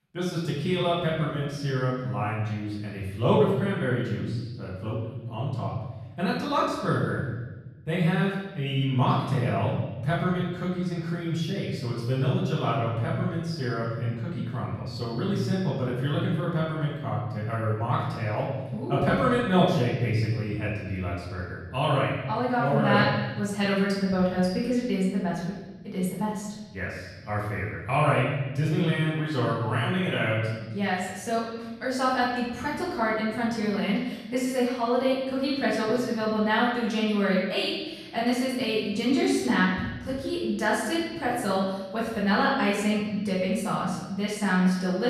This is tequila, peppermint syrup, lime juice, and a float of cranberry juice a float on top. And at Deluxe Burger, they have a mocktail. Peppermint cookies and cream shake. So it's vanilla gelato, peppermint syrup, and cookie crumbles. So really simple, but if you're looking for a peppermint cocktail or a mocktail, Ooh. a peppermint milkshake, basically, head to Deluxe Burger. All right. All I got from to... that was head over to the boathouse because it is the best. It is the best. Yes. Our favorite. All right. Disneyland Resort rounding it out. Yes. So first off, at the pretzel cart in Frontierland, this is a holiday cookie pretzel, which is available now through January 8th. And this is a ginger snap. Cookie dusted pretzel with vanilla icing dipping sauce. This sounds